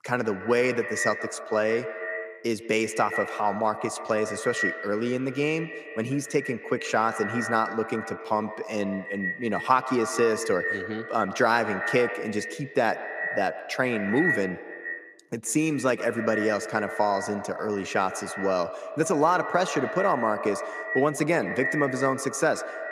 kind of the way that the Celtics play. Is based off of how Marcus plays, especially early in the game, when he's taking quick shots and he's not looking to pump and and you know hockey assist or mm-hmm. um, drive and kick and just keep that that train moving. It seems like everybody else kind of falls into early shots as well. And that's a lot of pressure to put on Marcus, but once again, victim of his own success.